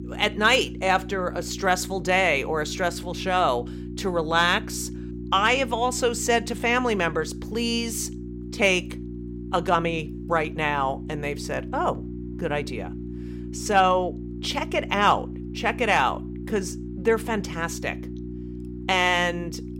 at night after a stressful day or a stressful show to relax. I have also said to family members, please take a gummy right now. And they've said, oh, good idea. So check it out. Check it out because they're fantastic. And